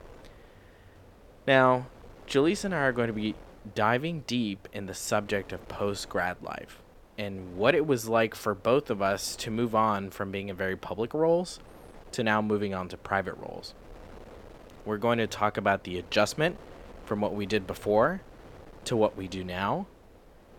Now, Jalisa and I are going to be diving deep in the subject of post grad life and what it was like for both of us to move on from being in very public roles to now moving on to private roles. We're going to talk about the adjustment from what we did before to what we do now.